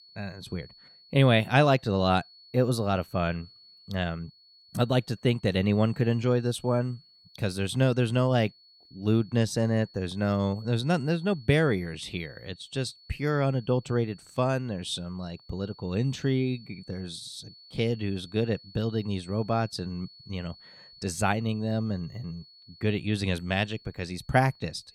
that's uh, weird anyway i liked it a lot it was a lot of fun um i'd like to think that anyone could enjoy this one because there's no there's no like lewdness in it there's no there's nothing there's no barriers here it's just pure unadulterated fun there's some like political intrigue there's a kid who's good at building these robots and you know designing them and and good at using his magic because he's practiced